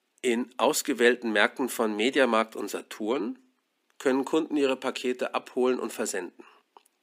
In ausgewählten Märkten von Mediamarkt und Saturn können Kunden ihre Pakete abholen und versenden.